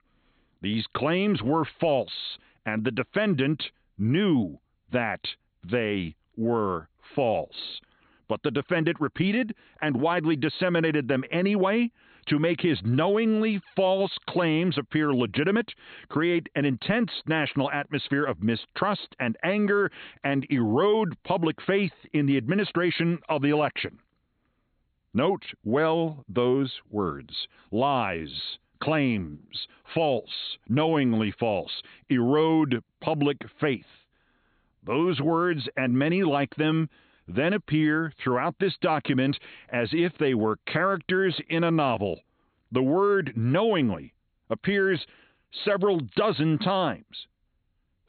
These claims were false, and the defendant knew that they were false. But the defendant repeated and widely disseminated them anyway to make his knowingly false claims appear legitimate, create an intense national atmosphere of mistrust and anger and erode public faith in the administration of the election. Note well those words: lies, claims, false, knowingly false, erode public faith. Those words and many like them then appear throughout this document as if they were characters in a novel. The word knowingly appears several dozen times.